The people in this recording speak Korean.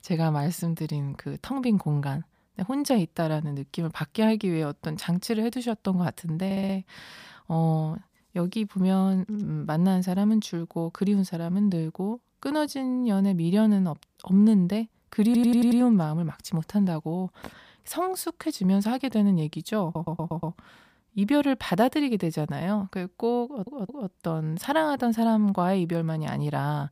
제가 말씀드린 그텅빈 공간, 혼자 있다라는 느낌을 받게 하기 위해 어떤 장치를 해 두셨던 것 같은데, 어, 여기 보면, 만나는 사람은 줄고, 그리운 사람은 늘고, 끊어진 연애 미련은 없, 없는데, 그리운 마음을 막지 못한다고, 성숙해지면서 하게 되는 얘기죠. 이별을 받아들이게 되잖아요. 꼭 어떤 사랑하던 사람과의 이별만이 아니라